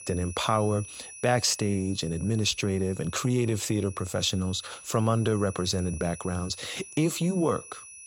and empower backstage and administrative and creative theater professionals from underrepresented backgrounds. If you work